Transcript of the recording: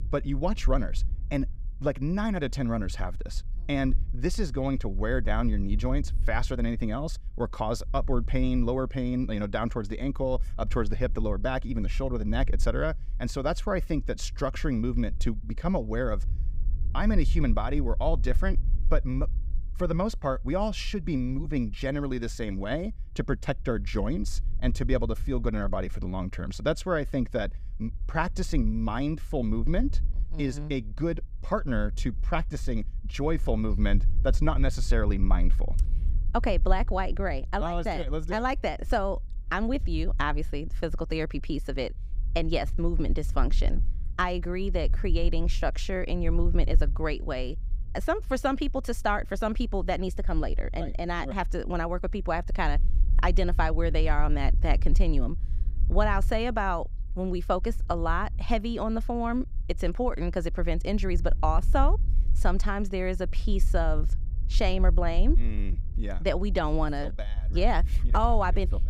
but you watch runners and like nine out of 10 runners have this. And this is going to wear down your knee joints faster than anything else or cause upward pain, lower pain, you know, down towards the ankle, up towards the hip, the lower back, even the shoulder, the neck, et cetera. And so that's where I think that structuring movement to become aware of I'm in a human body, we're all different, but for the most part, we all should be moving generally the same way to protect our joints and to be able to feel good in our body for the long term. So that's where I think that. Practicing mindful movement mm-hmm. is a good partner to practicing joyful movement. That's not necessarily mindful. Okay, black, white, gray. I like oh, that. I like that. So I'm with you. Obviously, the physical therapy piece of it, and yes, movement dysfunction. I agree that creating structure in your movement is a great way. Some for some people to start. For some people, that needs to come later. And right. and I have to when I work with people, I have to kind of identify where they are on that that continuum. What I'll say about when we focus a lot heavy on the form, it's important because it prevents injuries. But also, sometimes there is a piece of shame or blame mm, yeah. that we don't want right? to. Yeah. Oh, I've been.